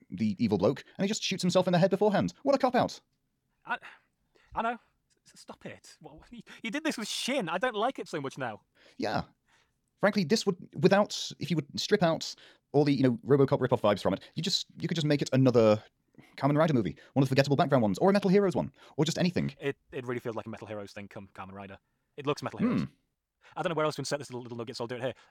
the evil bloke, and he just shoots himself in the head beforehand. What a cop out. I, I know stop it you did this with shin i don't like it so much now yeah frankly this would without if you would strip out all the you know robocop rip off vibes from it you just you could just make it another Carmen rider movie one of the forgettable background ones or a metal heroes one or just anything it it really feels like a metal heroes thing come Carmen rider it looks metal heroes hmm. I don't know where else to insert this little little nugget, so I'll do it here.